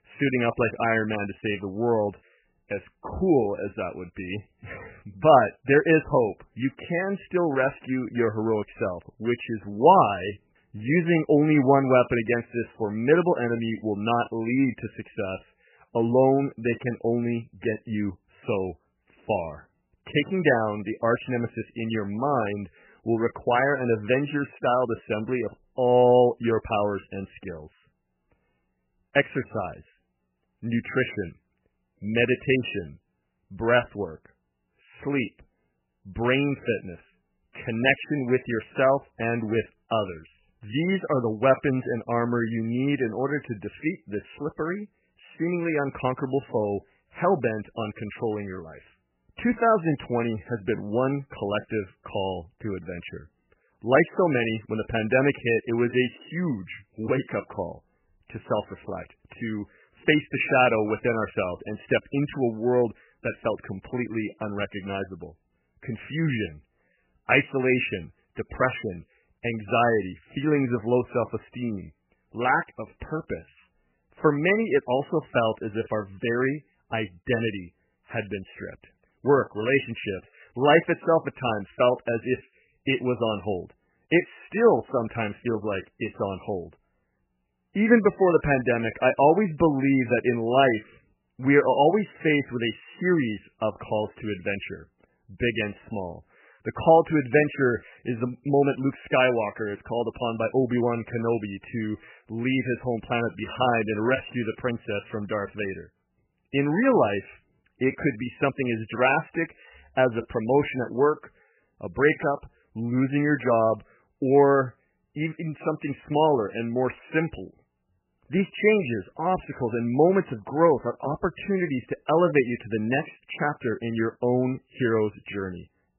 suiting up like Iron Man to save the world, as cool as that would be, but there is hope you can still rescue your heroic self, which is why. Using only one weapon against this formidable enemy will not lead to success. Alone, they can only get you so far. Taking down the arch nemesis in your mind will require an Avenger-styled assembly of all your powers and skills. Exercise, nutrition, meditation, breath work, sleep, brain fitness, connection with yourself and with others others these are the weapons and armor you need in order to defeat this slippery seemingly unconquerable foe hell-bent on controlling your life 2020 has been one collective call to adventure like so many when the pandemic hit it was a huge wake-up call to self-reflect to face the shadow within ourselves and step into a world that felt completely unrecognizable confusion isolation depression Anxiety, feelings of low self esteem, lack of purpose. For many, it also felt as if our very identity had been stripped. Work, relationships, life itself at times felt as if it was on hold. It still sometimes feels like it's on hold. Even before the pandemic, I always believed that in life, we are always faced with a series of calls to adventure, big and small. The call to adventure is the moment Luke Skywalker is called upon by Obi Wan Kenobi to leave his home planet behind and rescue the princess from Darth Vader. In real life, it could be something as drastic as a promotion at work, a breakup, losing your job, or even something smaller and more simple. These changes, obstacles, and moments of growth are opportunities to elevate you to the next chapter in your own hero's journey.